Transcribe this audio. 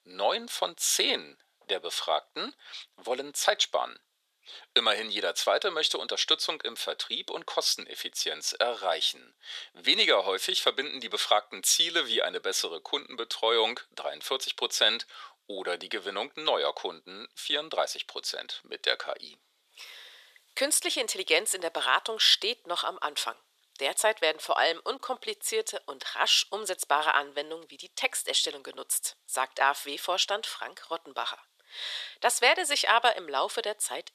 Neun von zehn der Befragten wollen Zeit sparen. Immerhin jeder Zweite möchte Unterstützung im Vertrieb und Kosteneffizienz erreichen. Weniger häufig verbinden die befragten Ziele wie eine bessere Kundenbetreuung 43 Prozent oder die Gewinnung neuer Kunden 34 Prozent mit der KI. Künstliche Intelligenz in der Beratung steht noch am Anfang. Derzeit werden vor allem unkomplizierte und rasch umsetzbare Anwendungen wie die Texterstellung genutzt, sagt AfW-Vorstand Frank Rottenbacher. Das werde sich aber im Laufe der Zeit